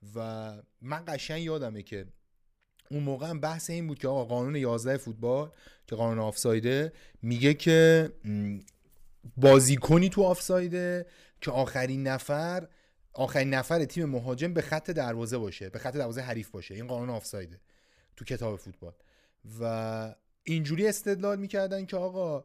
و من قشنگ یادمه که اون موقع هم بحث این بود که آقا قانون 11 فوتبال که قانون آفسایده میگه که م... بازی بازیکنی تو آفسایده که آخرین نفر آخرین نفر تیم مهاجم به خط دروازه باشه به خط دروازه حریف باشه این قانون آفسایده تو کتاب فوتبال و اینجوری استدلال میکردن که آقا